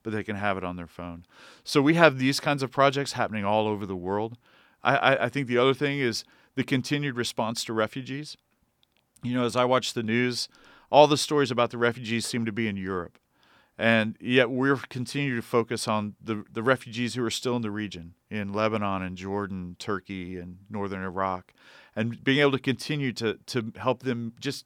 but they can have it on their phone so we have these kinds of projects happening all over the world i, I, I think the other thing is the continued response to refugees you know as i watch the news all the stories about the refugees seem to be in europe and yet we're continuing to focus on the the refugees who are still in the region in lebanon and jordan turkey and northern iraq and being able to continue to, to help them just